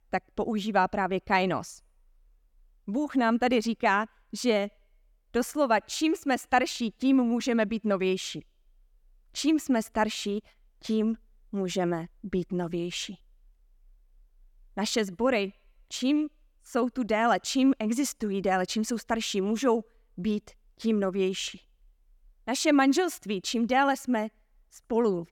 tak používá právě kainos. Bůh nám tady říká, že doslova čím jsme starší, tím můžeme být novější. Čím jsme starší, tím můžeme být novější. Naše sbory, čím jsou tu déle, čím existují déle, čím jsou starší, můžou být tím novější. Naše manželství, čím déle jsme spolu,